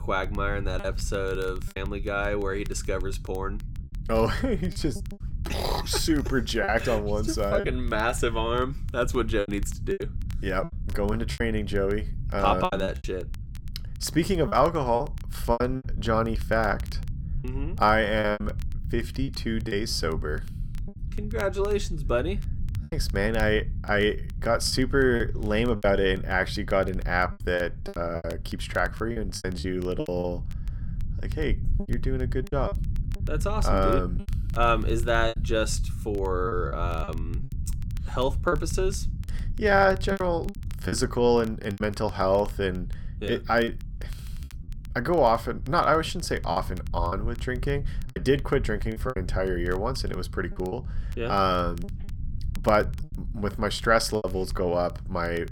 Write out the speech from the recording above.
in that episode of Family Guy where he discovers porn. Oh, he's just... super jacked on one a side fucking massive arm that's what joe needs to do yep go into training joey pop by um, that shit speaking of alcohol fun johnny fact mm-hmm. i am 52 days sober congratulations buddy thanks man i i got super lame about it and actually got an app that uh keeps track for you and sends you little like hey you're doing a good job that's awesome um, dude. Um, is that just for um, health purposes yeah general physical and, and mental health and yeah. it, i I go off and not i shouldn't say off and on with drinking i did quit drinking for an entire year once and it was pretty cool yeah. um, but with my stress levels go up my,